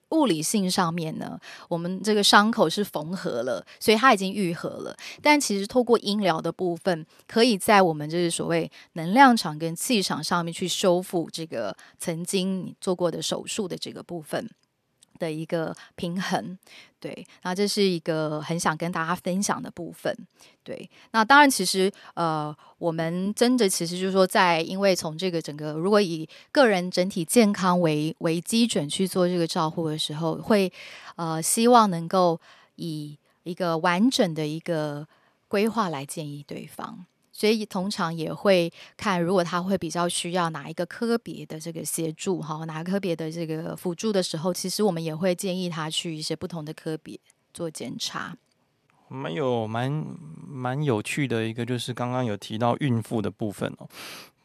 物理性上面呢，我们这个伤口是缝合了，所以它已经愈合了。但其实透过医疗的部分，可以在我们就是所谓能量场跟气场上面去修复这个曾经做过的手术的这个部分。的一个平衡，对，那这是一个很想跟大家分享的部分，对，那当然其实呃，我们真的其实就是说在，在因为从这个整个如果以个人整体健康为为基准去做这个照护的时候，会呃希望能够以一个完整的一个规划来建议对方。所以通常也会看，如果他会比较需要哪一个科别的这个协助哈，哪个科别的这个辅助的时候，其实我们也会建议他去一些不同的科别做检查。我们有蛮蛮有趣的一个，就是刚刚有提到孕妇的部分哦